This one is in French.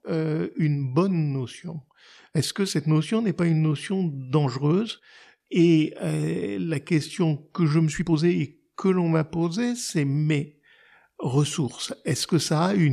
une bonne notion Est-ce que cette notion n'est pas une notion dangereuse Et euh, la question que je me suis posée et que l'on m'a posée, c'est mais, ressources, est-ce que ça a